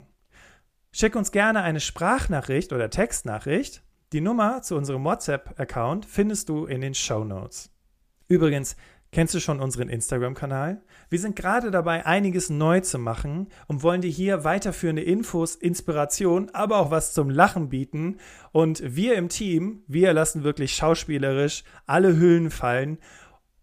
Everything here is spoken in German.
Schick uns gerne eine Sprachnachricht oder Textnachricht. Die Nummer zu unserem WhatsApp Account findest du in den Shownotes. Übrigens, kennst du schon unseren Instagram Kanal? Wir sind gerade dabei, einiges neu zu machen und wollen dir hier weiterführende Infos, Inspiration, aber auch was zum Lachen bieten und wir im Team, wir lassen wirklich schauspielerisch alle Hüllen fallen